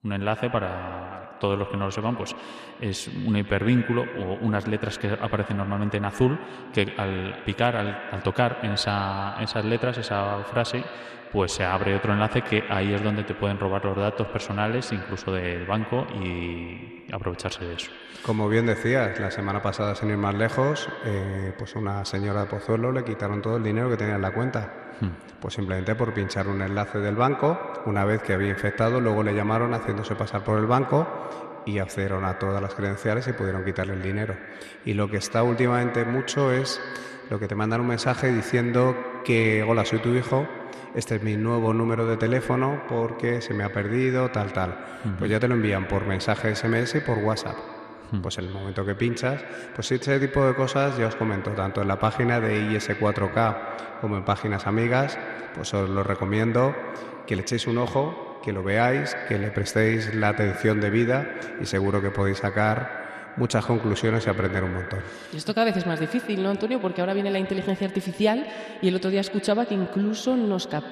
un enlace para todos los que no lo sepan, pues es un hipervínculo o unas letras que aparecen normalmente normalmente en azul, que al picar, al, al tocar en, esa, en esas letras, esa frase, pues se abre otro enlace que ahí es donde te pueden robar los datos personales, incluso del banco, y aprovecharse de eso. Como bien decías, la semana pasada, sin ir más lejos, eh, pues una señora de Pozuelo le quitaron todo el dinero que tenía en la cuenta, hmm. pues simplemente por pinchar un enlace del banco, una vez que había infectado, luego le llamaron haciéndose pasar por el banco. Y accedieron a todas las credenciales y pudieron quitarle el dinero. Y lo que está últimamente mucho es lo que te mandan un mensaje diciendo que, hola, soy tu hijo. Este es mi nuevo número de teléfono porque se me ha perdido, tal, tal. Uh-huh. Pues ya te lo envían por mensaje de SMS y por WhatsApp. Uh-huh. Pues en el momento que pinchas. Pues este tipo de cosas ya os comento. Tanto en la página de IS4K como en páginas amigas. Pues os lo recomiendo que le echéis un ojo que lo veáis, que le prestéis la atención de vida y seguro que podéis sacar muchas conclusiones y aprender un montón. Y esto cada vez es más difícil, ¿no, Antonio? Porque ahora viene la inteligencia artificial y el otro día escuchaba que incluso nos